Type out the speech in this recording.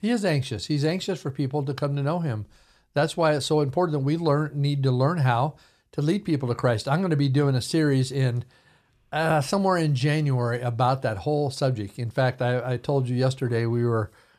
He is anxious; He's anxious for people to come to know Him. That's why it's so important that we learn need to learn how to lead people to Christ. I'm going to be doing a series in uh, somewhere in January about that whole subject. In fact, I, I told you yesterday we were